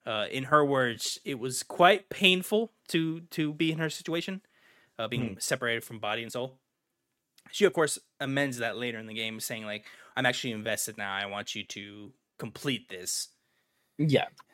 in her words it was quite painful to to be in her situation uh, being mm. separated from body and soul she of course amends that later in the game saying like i'm actually invested now i want you to complete this yeah